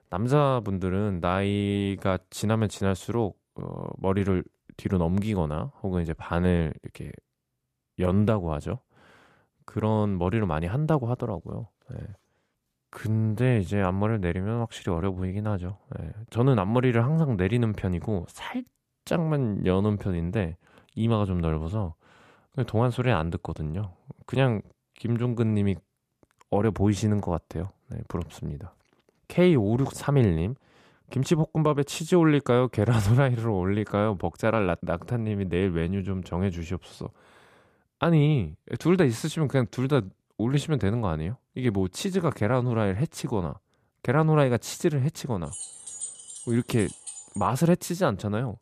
남자분들은 나이가 지나면 지날수록 어, 머리를 뒤로 넘기거나, 혹은 이제 반을 이렇게 연다고 하죠. 그런 머리를 많이 한다고 하더라고요. 근데 이제 앞머리를 내리면 확실히 어려 보이긴 하죠. 저는 앞머리를 항상 내리는 편이고, 살짝만 여는 편인데, 이마가 좀 넓어서 동안 소리 안 듣거든요. 그냥 김종근 님이 어려 보이시는 것 같아요. 부럽습니다. K5631님. 김치볶음밥에 치즈 올릴까요? 계란후라이를 올릴까요? 벅자랄 낙타님이 내일 메뉴 좀 정해주시옵소서. 아니, 둘다 있으시면 그냥 둘다 올리시면 되는 거 아니에요? 이게 뭐 치즈가 계란후라이를 해치거나, 계란후라이가 치즈를 해치거나, 뭐 이렇게 맛을 해치지 않잖아요?